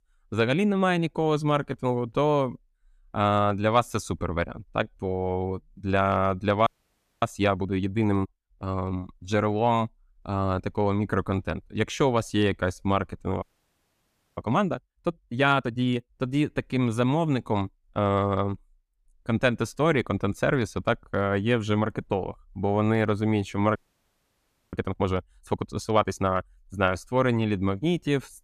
немає нікого з маркетингу, то а, для вас це супер варіант. так, Бо для, для вас я буду єдиним а, джерелом а, такого мікроконтенту. Якщо у вас є якась маркетингова команда, то я тоді, тоді таким замовником контент-історії, контент-сервісу, так а, є вже маркетолог, бо вони розуміють, що маркетинг може сфокусуватись на, знаю, створенні лідмагнітів,